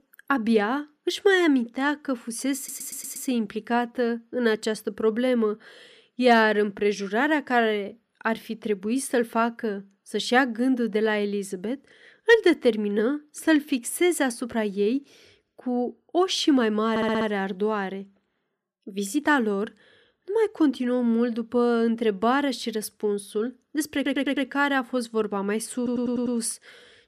abia își mai amintea că fusese implicată în această problemă, iar împrejurarea care ar fi trebuit să-l facă să-și ia gândul de la Elizabeth, îl determină să-l fixeze asupra ei cu o și mai mare ardoare. Vizita lor nu mai continuă mult după întrebarea și răspunsul despre care a fost vorba mai sus,